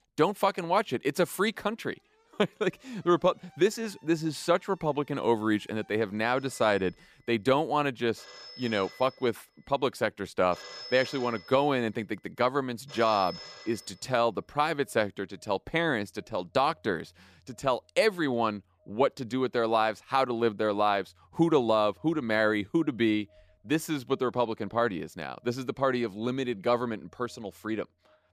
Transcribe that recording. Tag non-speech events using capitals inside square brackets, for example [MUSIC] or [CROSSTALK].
don't fucking watch it it's a free country [LAUGHS] like the this is This is such Republican overreach and that they have now decided they don't want to just you know fuck with public sector stuff. They actually want to go in and think that the government's job is to tell the private sector to tell parents to tell doctors to tell everyone. What to do with their lives? How to live their lives? Who to love? Who to marry? Who to be? This is what the Republican Party is now. This is the party of limited government and personal freedom.